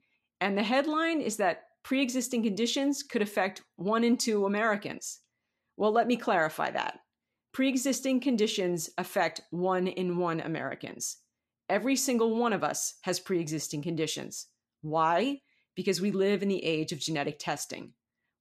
And the headline is that pre existing conditions could affect one in two Americans. Well, let me clarify that pre existing conditions affect one in one Americans. Every single one of us has pre existing conditions. Why? Because we live in the age of genetic testing.